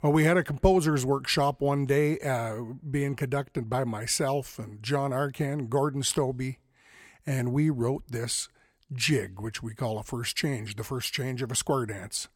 well, we had a composer's workshop one day uh, being conducted by myself and John Arkan, Gordon Stobey. And we wrote this jig, which we call a first change, the first change of a square dance.